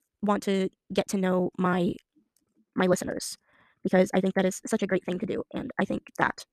want to get to know my my listeners because i think that is such a great thing to do and i think that